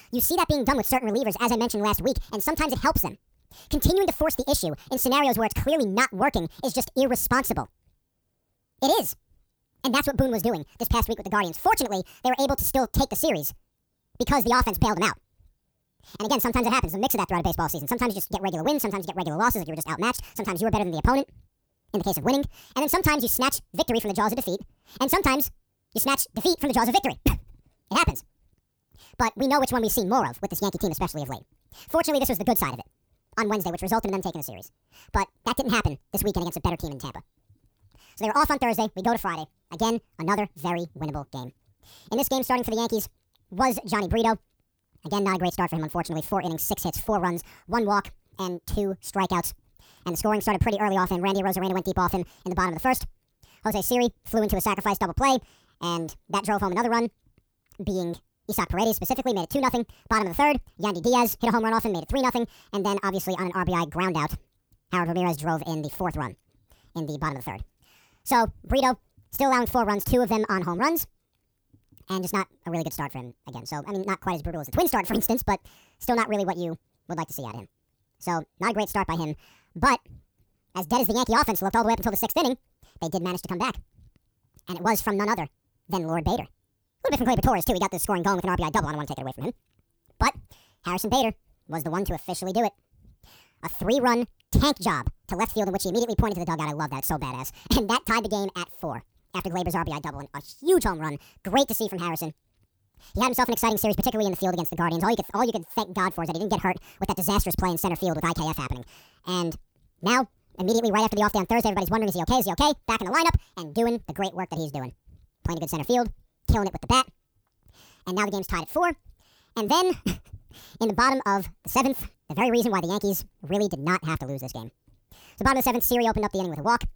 You see that being done with certain relievers, as I mentioned last week, and sometimes it helps them. Continuing to force the issue in scenarios where it's clearly not working is just irresponsible. It is. And that's what Boone was doing this past week with the Guardians. Fortunately, they were able to still take the series because the offense bailed him out and again sometimes it happens There's a mix of that throughout a baseball season sometimes you just get regular wins sometimes you get regular losses like you were just outmatched sometimes you were better than the opponent in the case of winning and then sometimes you snatch victory from the jaws of defeat and sometimes you snatch defeat from the jaws of victory it happens but we know which one we've seen more of with this yankee team especially of late fortunately this was the good side of it on wednesday which resulted in them taking the series but that didn't happen this weekend against a better team in Tampa. So they were off on Thursday. We go to Friday. Again, another very winnable game. In this game, starting for the Yankees was Johnny Brito. Again, not a great start for him, unfortunately. Four innings, six hits, four runs, one walk, and two strikeouts. And the scoring started pretty early off him. Randy Rosarena went deep off him in the bottom of the first. Jose Siri flew into a sacrifice double play and that drove home another run being Isak Paredes specifically made it 2-nothing bottom of the 3rd. Yandy Diaz hit a home run off and made it 3-nothing and then obviously on an RBI groundout Howard Ramirez drove in the fourth run in the bottom of the 3rd. So Brito still allowing four runs, two of them on home runs and just not a really good start for him again. So, I mean, not quite as brutal as the twin start, for instance, but still not really what you would like to see out of him. So, not a great start by him. But as dead as the Yankee offense looked all the way up until the sixth inning, they did manage to come back. And it was from none other than Lord Bader. A little bit from Clay Torres, too. He got the scoring going with an RBI double, I don't want to take it away from him. But Harrison Bader was the one to officially do it. A three run tank job to left field in which he immediately pointed to the dugout. I love that. It's so badass. And that tied the game at four after Glaber's RBI double and a huge home run. Great to see from Harrison. He had himself an exciting series, particularly in the field against the Guardians. All you could th- all you could thank God for is that he didn't get hurt with that disastrous play in center field with IKF happening. And now Immediately right after the off day on Thursday, everybody's wondering, is he okay? Is he okay? Back in the lineup and doing the great work that he's doing. Playing a good center field, killing it with the bat. And now the game's tied at four. And then in the bottom of the seventh, the very reason why the Yankees really did not have to lose this game. So, bottom of the seventh, Siri opened up the inning with a walk.